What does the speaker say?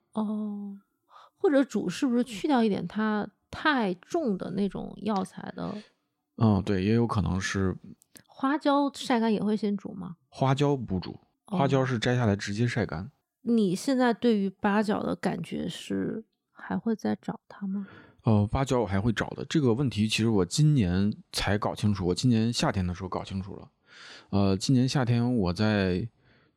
哦。或者煮是不是去掉一点它太重的那种药材的？嗯，对，也有可能是。花椒晒干也会先煮吗？花椒不煮，花椒是摘下来直接晒干。哦你现在对于八角的感觉是还会再找他吗？呃，八角我还会找的。这个问题其实我今年才搞清楚，我今年夏天的时候搞清楚了。呃，今年夏天我在